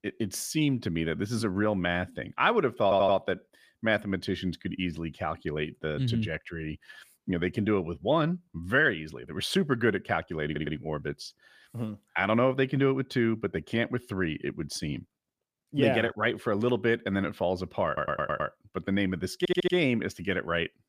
it seemed to me that this is a real math thing. I would have thought that mathematicians could easily calculate the mm-hmm. trajectory. You know, they can do it with one very easily. They were super good at calculating orbits. Mm-hmm. I don't know if they can do it with two, but they can't with three. It would seem they yeah. get it right for a little bit, and then it falls apart. But the name of this game is to get it right